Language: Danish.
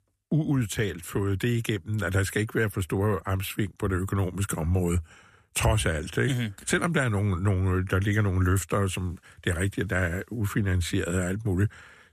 uudtalt fået det igennem, at der skal ikke være for store armsving på det økonomiske område, trods alt, ikke? Mm-hmm. Selvom der, er nogle, der ligger nogle løfter, som det er rigtigt, der er ufinansieret og alt muligt,